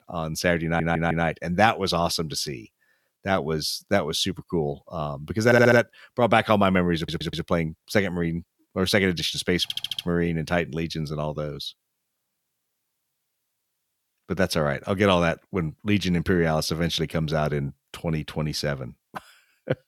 on Saturday night. And that was awesome to see that was that was super cool um, because that brought back all my memories of playing second marine or second edition space marine and titan legions and all those but that's all right i'll get all that when legion imperialis eventually comes out in